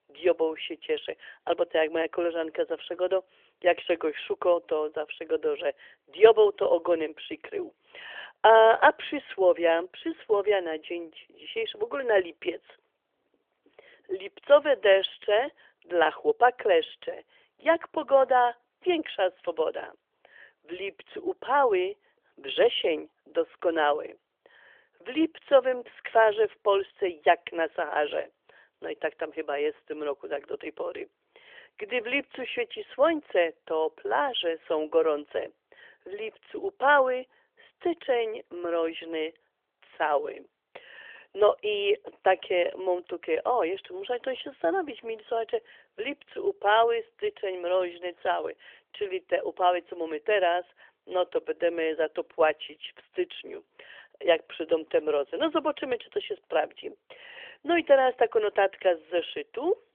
diobą się cieszę, Albo tak jak moja koleżanka, zawsze go do. jak czegoś szuka, to zawsze go do, że diobą to ogonem przykrył. A, a przysłowia, przysłowia na dzień dzisiejszy, w ogóle na lipiec. Lipcowe deszcze dla chłopa kleszcze. Jak pogoda, większa swoboda. W lipcu upały, wrzesień doskonały. W lipcowym skwarze w Polsce jak na Saharze. No i tak tam chyba jest w tym roku, tak do tej pory. Gdy w lipcu świeci słońce, to plaże są gorące. W lipcu upały, styczeń mroźny cały. No i takie momenty, o jeszcze muszę się zastanowić. Mieli, słuchajcie, w lipcu upały, styczeń mroźny cały. Czyli te upały, co mamy teraz, no to będziemy za to płacić w styczniu. Jak przydom tę rodzę. No, zobaczymy, czy to się sprawdzi. No i teraz taka notatka z zeszytu.